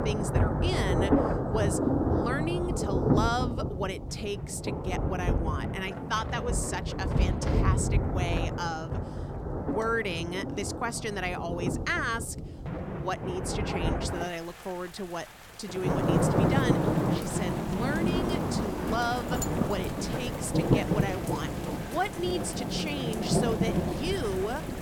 things that are in was learning to love what it takes to get what I want. And I thought that was such a fantastic way of wording this question that I always ask what needs to change so that I look forward to what. To doing what needs to be done. She said, Learning to love what it takes to get what I want. What needs to change so that you